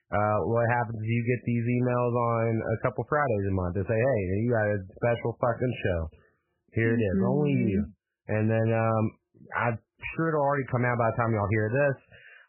what happens is you get these emails on a couple Fridays a month that say, Hey, you got a special fucking show. Here Super it is, only you. And then um, I'm sure it'll already come out by the time y'all hear this.